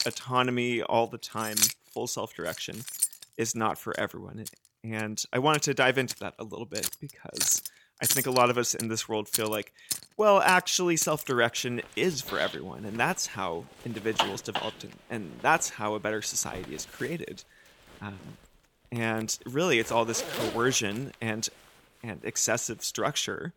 autonomy all the time, full self direction is not for everyone. And I wanted to dive into that a little bit because I think a lot of us in this world feel like, well, actually, self direction is for everyone. And that's how individuals developed and, and that's how a better society is created. Um, and really, it's all this coercion and, and excessive structure,